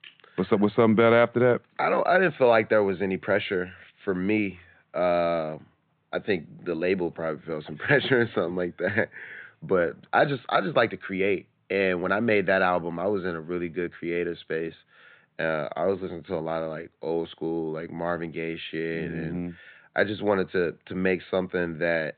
What's up with something better after that? I don't. I didn't feel like there was any pressure for me. Uh, I think the label probably felt some pressure or something like that. But I just, I just like to create. And when I made that album, I was in a really good creative space. Uh, I was listening to a lot of like old school, like Marvin Gaye shit, mm-hmm. and I just wanted to to make something that